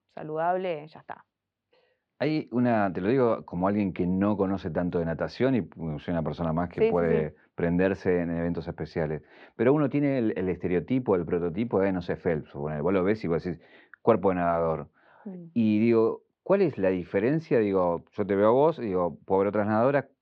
saludable, ya está. Hay una, te lo digo como alguien que no conoce tanto de natación, y soy una persona más que sí, puede sí. prenderse en eventos especiales. Pero uno tiene el, el estereotipo, el prototipo de no sé, Phelps, el lo ves y vos decís, cuerpo de nadador. Sí. Y digo, ¿cuál es la diferencia? Digo, yo te veo a vos, y digo, pobre otras nadadora,